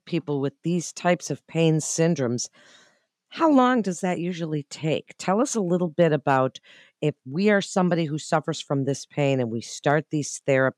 people with these types of pain syndromes. How long does that usually take? Tell us a little bit about if we are somebody who suffers from this pain and we start these